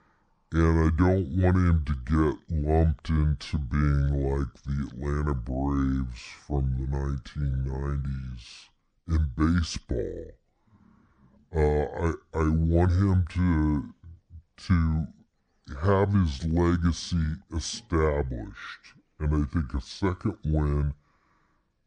And I don't want him to get lumped into being like the Atlanta Braves from the 1990s in baseball. Uh, I I want him to to. Have his legacy established. And I think a second win